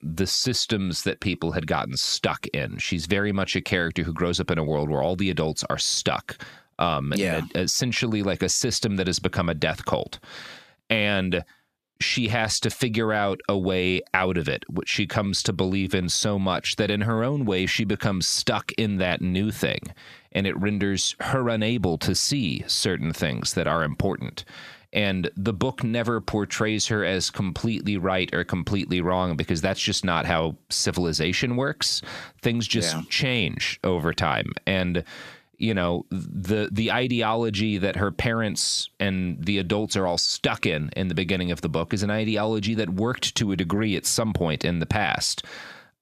the systems that people had gotten stuck in she's very much a character who grows up in a world where all the adults are stuck um yeah. essentially like a system that has become a death cult and she has to figure out a way out of it which she comes to believe in so much that in her own way she becomes stuck in that new thing and it renders her unable to see certain things that are important and the book never portrays her as completely right or completely wrong because that's just not how civilization works things just yeah. change over time and you know the the ideology that her parents and the adults are all stuck in in the beginning of the book is an ideology that worked to a degree at some point in the past,